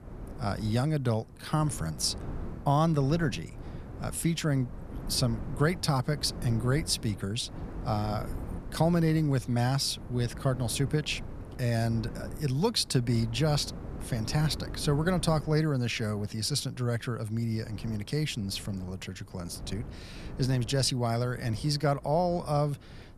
uh, young adult conference on the liturgy, uh, featuring some great topics and great speakers, uh, culminating with Mass with Cardinal Supich. And it looks to be just fantastic. So, we're going to talk later in the show with the Assistant Director of Media and Communications from the Liturgical Institute. His name is Jesse Weiler, and he's got all of